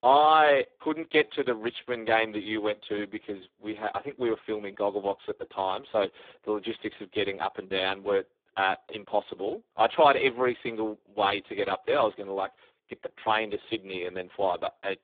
I couldn't get to the Richmond game that you went to because we had, I think, we were filming Gogglebox at the time. So the logistics of getting up and down were. Uh, impossible. I tried every single way to get up there. I was going to like get the train to Sydney and then fly, but